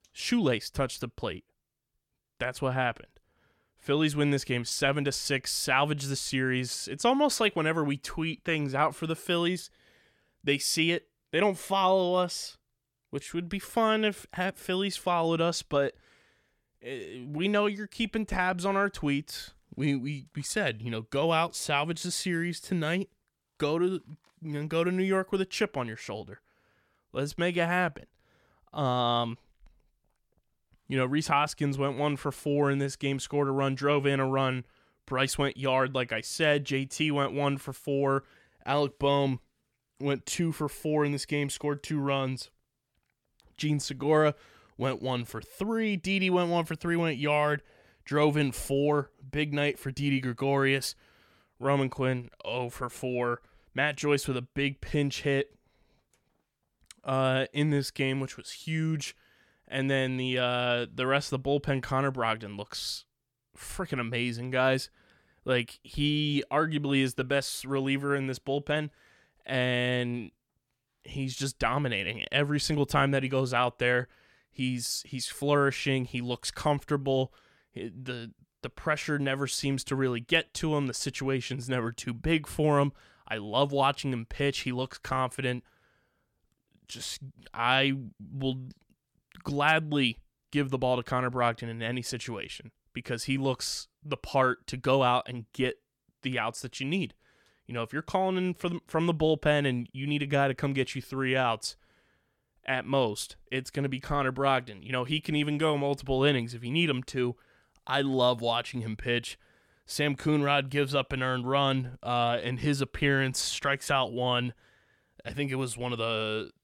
shoelace touched the plate that's what happened Phillies win this game seven to six salvage the series it's almost like whenever we tweet things out for the Phillies they see it they don't follow us which would be fun if, if Phillies followed us but we know you're keeping tabs on our tweets we, we we said you know go out salvage the series tonight go to go to New York with a chip on your shoulder let's make it happen Um you know reese hoskins went one for four in this game scored a run drove in a run bryce went yard like i said jt went one for four alec bohm went two for four in this game scored two runs gene segura went one for three didi went one for three went yard drove in four big night for didi gregorius roman quinn oh for four matt joyce with a big pinch hit uh, in this game which was huge and then the uh, the rest of the bullpen. Connor Brogdon looks freaking amazing, guys. Like he arguably is the best reliever in this bullpen, and he's just dominating every single time that he goes out there. He's he's flourishing. He looks comfortable. The, the pressure never seems to really get to him. The situation's never too big for him. I love watching him pitch. He looks confident. Just I will. Gladly give the ball to Connor Brogdon in any situation because he looks the part to go out and get the outs that you need. You know, if you're calling in from the, from the bullpen and you need a guy to come get you three outs at most, it's going to be Connor Brogdon. You know, he can even go multiple innings if you need him to. I love watching him pitch. Sam Coonrod gives up an earned run uh, and his appearance strikes out one. I think it was one of the.